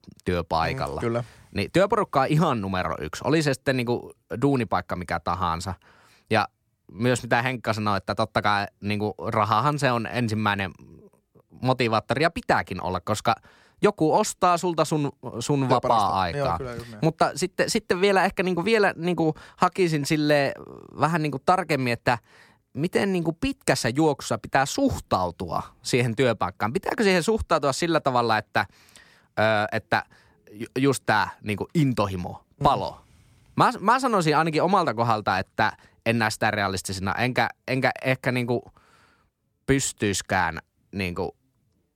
työpaikalla. Mm, kyllä niin ihan numero yksi. Oli se sitten niinku duunipaikka mikä tahansa. Ja myös mitä Henkka sanoi, että totta kai niinku rahahan se on ensimmäinen motivaattori, ja pitääkin olla, koska joku ostaa sulta sun, sun vapaa-aikaa. Joo, kyllä, kyllä. Mutta sitten, sitten vielä, ehkä niinku, vielä niinku hakisin vähän niinku tarkemmin, että miten niinku pitkässä juoksussa pitää suhtautua siihen työpaikkaan. Pitääkö siihen suhtautua sillä tavalla, että... Ö, että just tää niinku intohimo, palo. Mä, mä sanoisin ainakin omalta kohdalta, että en näe sitä realistisena, enkä, enkä ehkä niinku pystyiskään niinku,